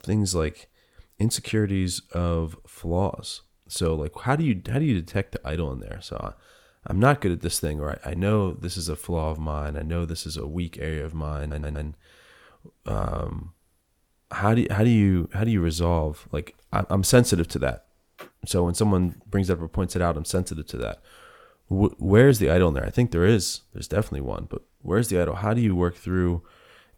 things like insecurities of flaws? So, like, how do you how do you detect the idol in there? So, I, I'm not good at this thing. or right? I know this is a flaw of mine. I know this is a weak area of mine. Um, how do how do you how do you resolve? Like, I, I'm sensitive to that. So, when someone brings it up or points it out, I'm sensitive to that. Where's the idol in there? I think there is. There's definitely one, but where's the idol? How do you work through?